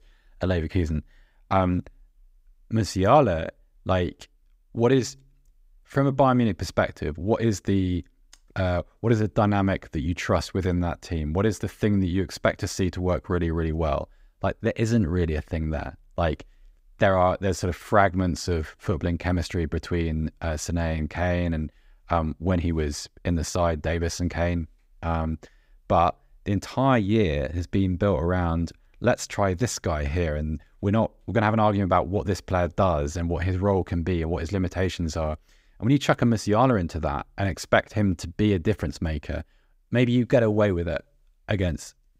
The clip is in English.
at um, Leverkusen Musiala like what is from a Bayern Munich perspective what is the uh what is the dynamic that you trust within that team what is the thing that you expect to see to work really really well like there isn't really a thing there like there are there's sort of fragments of footballing chemistry between uh, Sane and Kane, and um, when he was in the side, Davis and Kane. Um, but the entire year has been built around let's try this guy here, and we're not we're going to have an argument about what this player does and what his role can be and what his limitations are. And when you chuck a Messiana into that and expect him to be a difference maker, maybe you get away with it against